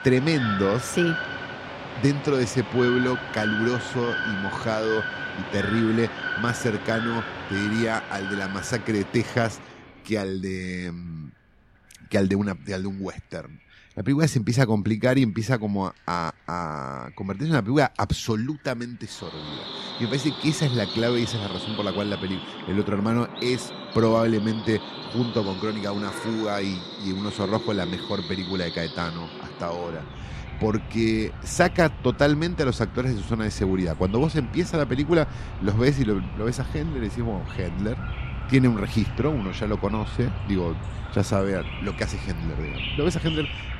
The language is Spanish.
Tremendos. Sí. Dentro de ese pueblo caluroso y mojado y terrible, más cercano, te diría, al de la masacre de Texas que al de, que al de, una, de, al de un western. La película se empieza a complicar y empieza como a, a, a convertirse en una película absolutamente sórdida. Y me parece que esa es la clave y esa es la razón por la cual la película. el otro hermano es probablemente, junto con Crónica Una Fuga y, y Un Oso Rojo, la mejor película de Caetano hasta ahora. Porque saca totalmente a los actores de su zona de seguridad. Cuando vos empieza la película, los ves y lo, lo ves a Hendler y decís, Hendler, oh, tiene un registro, uno ya lo conoce, digo, ya sabe lo que hace Hendler, digamos. Lo ves a Hendler